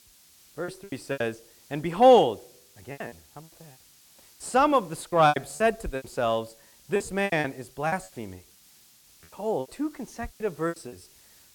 Verse 3 says, And behold, again, how about that? Some of the scribes said to themselves, This man is blaspheming. Behold, two consecutive verses.